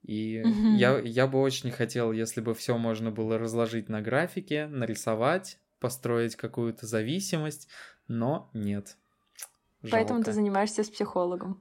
и я, я бы очень хотел если бы все можно было разложить на графике нарисовать, построить какую-то зависимость, но нет. Жалко. Поэтому ты занимаешься с психологом.